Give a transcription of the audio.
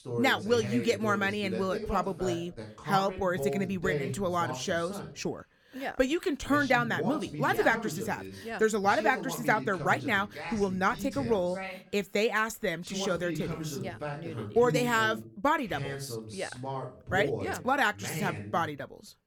Now, will you get more money and will it probably help or is it going to be written into a lot of shows? Sure. Yeah. But you can turn down that movie. Lots yeah. of actresses have. Yeah. There's a lot of actresses out there right now who will not take a role if they ask them to show their titties. Yeah, nudity. Or they have body doubles. Yeah. Right? Yeah. A lot of actresses have body doubles.